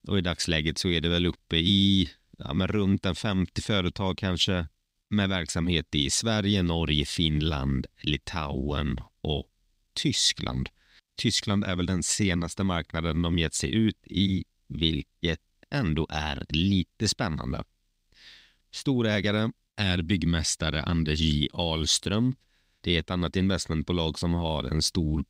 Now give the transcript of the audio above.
och i dagsläget så är det väl uppe i ja, men runt en 50 företag kanske med verksamhet i Sverige, Norge, Finland, Litauen och Tyskland. Tyskland är väl den senaste marknaden de gett sig ut i, vilket ändå är lite spännande. Storägare är byggmästare Anders J Ahlström. Det är ett annat investmentbolag som har en stor